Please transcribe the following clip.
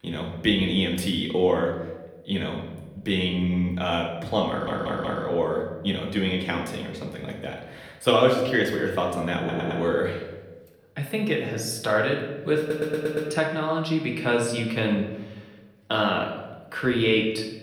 you know, being an EMT or, you know, being a plumber or, you know, doing accounting or something like that. So I was just curious what your thoughts on that were. I think it has started with technology because you can uh, create